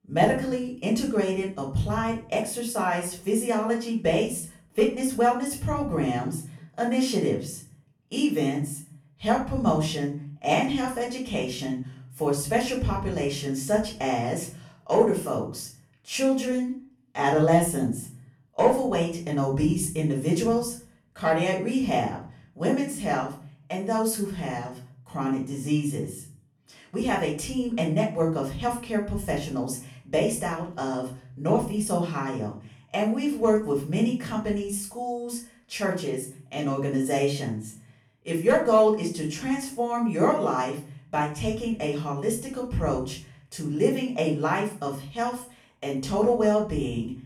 medically integrated applied exercise physiology based fitness wellness programs. Initiatives, events, health promotion, and health education for special populations such as older folks, children, adolescents, overweight and obese individuals, cardiac rehab, women's health, and those who have chronic diseases. We have a team and network of healthcare professionals based out of Northeast Ohio. And we've worked with many companies, schools, churches, and organizations. If your goal is to transform your life by taking a holistic approach to living a life of health and total well being,